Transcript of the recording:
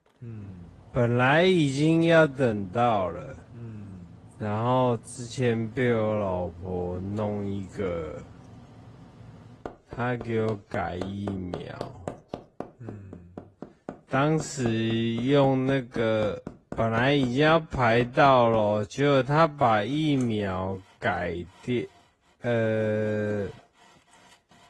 ，嗯，本来已经要等到了，嗯，然后之前被我老婆弄一个，她给我改疫苗，嗯，当时用那个本来已经要排到了，结果她把疫苗改掉，呃